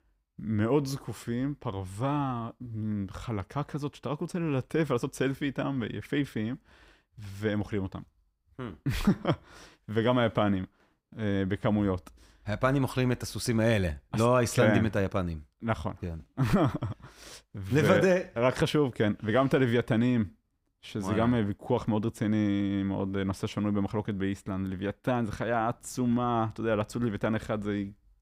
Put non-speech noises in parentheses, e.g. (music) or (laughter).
מאוד זקופים, פרווה, חלקה כזאת, שאתה רק רוצה ללטף ולעשות סלפי איתם, ויפהפיים, והם אוכלים אותם. Mm. (laughs) וגם היפנים, אה, בכמויות. היפנים אוכלים את הסוסים האלה, אז, לא האיסלנדים כן. את היפנים. נכון. כן. (laughs) לוודא, רק חשוב, כן. וגם את הלווייתנים, שזה גם ויכוח מאוד רציני, מאוד נושא שנוי במחלוקת באיסלנד. לווייתן זה חיה עצומה, אתה יודע, לעשות לווייתן אחד זה